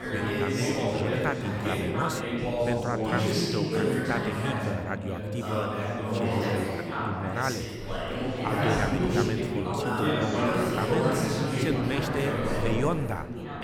medicament injectat intravenos pentru a transmite o cantitate mică radioactivă celulelor tumorale. Al doilea medicament folosit în noul tratament se numește Veionda,